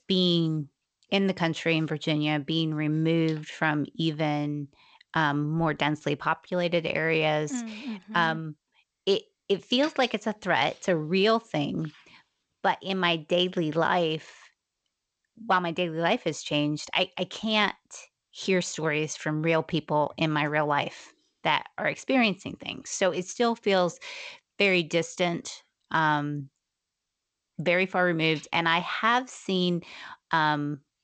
being in the country in virginia being removed from even um, more densely populated areas mm-hmm. um, it, it feels like it's a threat it's a real thing but in my daily life while my daily life has changed, i I can't hear stories from real people in my real life that are experiencing things. So it still feels very distant, um, very far removed. And I have seen um,